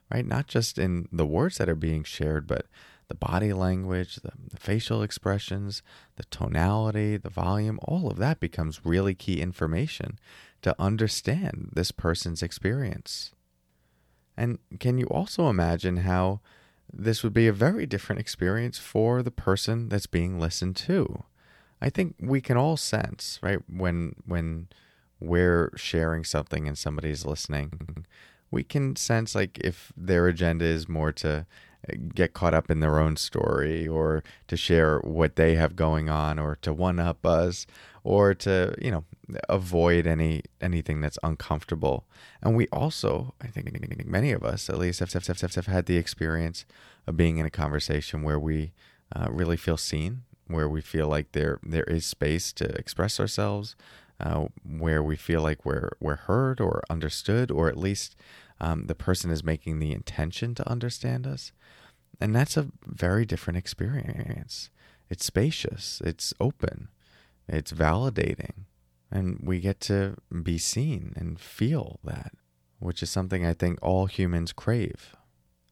right? Not just in the words that are being shared, but the body language, the facial expressions, the tonality, the volume, all of that becomes really key information to understand this person's experience. And can you also imagine how? this would be a very different experience for the person that's being listened to i think we can all sense right when when we're sharing something and somebody's listening we can sense like if their agenda is more to get caught up in their own story or to share what they have going on or to one up us or to you know avoid any anything that's uncomfortable and we also i think many of us at least have had the experience being in a conversation where we uh, really feel seen where we feel like there, there is space to express ourselves uh, where we feel like we're, we're heard or understood or at least um, the person is making the intention to understand us and that's a very different experience it's spacious it's open it's validating and we get to be seen and feel that which is something i think all humans crave